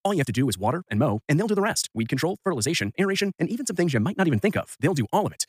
All you have to do is water and mow, and they'll do the rest: weed control, fertilization, aeration, and even some things you might not even think of. They'll do all of it,